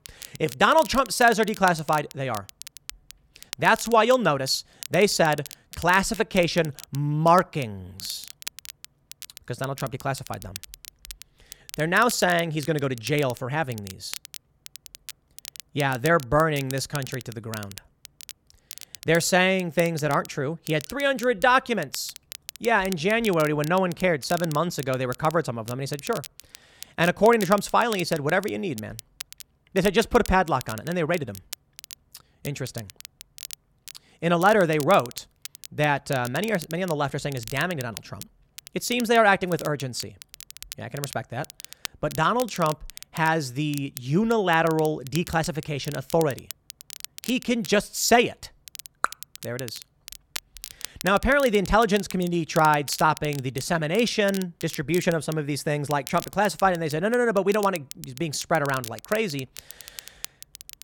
If Donald Trump says they are declassified, they are. That's why you'll notice they said classification markings, because Donald Trump declassified them. They're now saying he's going to go to jail for having these. Yeah, they're burning this country to the ground. They're saying things that aren't true. He had 300 documents. Yeah, in January, when no one cared, seven months ago, they recovered some of them. And he said, sure. And according to Trump's filing, he said, whatever you need, man. They said, just put a padlock on it. And then they raided him. Interesting. In a letter, they wrote that uh, many, are, many on the left are saying is damning to Donald Trump. It seems they are acting with urgency. Yeah, I can respect that. But Donald Trump has the unilateral declassification authority, he can just say it. There it is. Now, apparently, the intelligence community tried stopping the dissemination, distribution of some of these things like Trump declassified, and they said, no, no, no, no. but we don't want it being spread around like crazy.